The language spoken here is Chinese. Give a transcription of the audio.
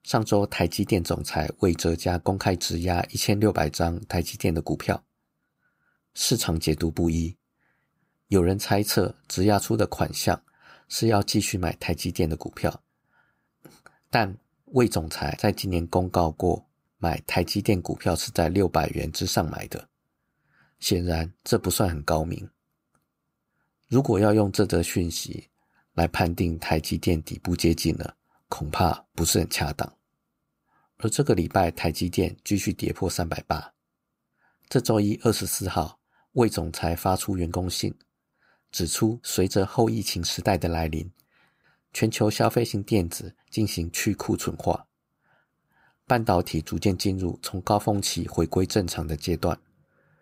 上周台积电总裁魏哲嘉公开质押一千六百张台积电的股票，市场解读不一。有人猜测质押出的款项是要继续买台积电的股票，但魏总裁在今年公告过买台积电股票是在六百元之上买的，显然这不算很高明。如果要用这则讯息来判定台积电底部接近了，恐怕不是很恰当。而这个礼拜台积电继续跌破三百八。这周一二十四号，魏总裁发出员工信，指出随着后疫情时代的来临，全球消费性电子进行去库存化，半导体逐渐进入从高峰期回归正常的阶段。